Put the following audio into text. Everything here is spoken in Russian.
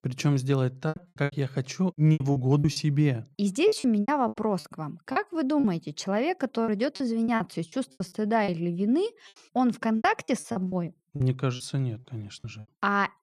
Причем сделает так, как я хочу, не в угоду себе. И здесь у меня вопрос к вам. Как вы думаете, человек, который идет извиняться из чувства стыда или вины, он в контакте с собой, мне кажется, нет, конечно же. А